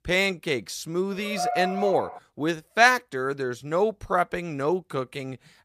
Pancakes, smoothies, and more. With Factor, there's no prepping, no cooking,